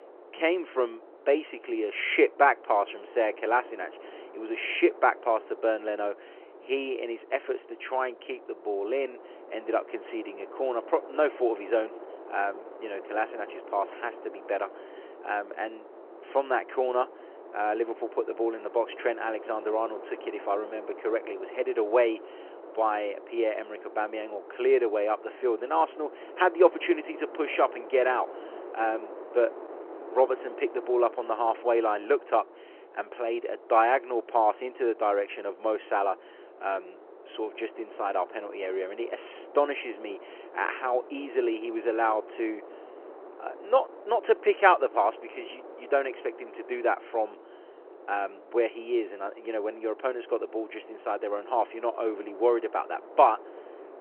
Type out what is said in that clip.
came from basically a shit back pass from Serge Kalasinac. It was a shit back pass to Bern Leno. He, in his efforts to try and keep the ball in, ended up conceding a corner, no fault of his own. Um, you know, Kalasenac's pass has to be better. Um, and from that corner, uh, Liverpool put the ball in the box. Trent Alexander-Arnold took it, if I remember correctly. It was headed away by Pierre Emerick Aubameyang or cleared away up the field. And Arsenal had the opportunity to push up and get out. Um, but Robertson picked the ball up on the halfway line, looked up, and played a diagonal pass into the direction of Mo Salah. Um, sort of just inside our penalty area, and it astonishes me at how easily he was allowed to uh, not not to pick out the pass because you you don't expect him to do that from um, where he is, and uh, you know when your opponent's got the ball just inside their own half, you're not overly worried about that. But